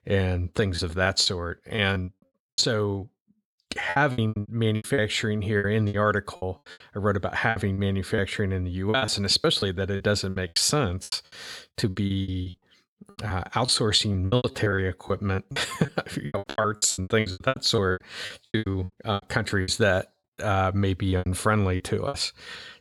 and things of that sort. and so having manufacturing here in the article, i wrote about having manufacturing in the u.s. and especially that it doesn't make sense to be. Uh, outsourcing military equipment, you know, parts and things of that sort to, uh, countries that, uh, may be unfriendly to us.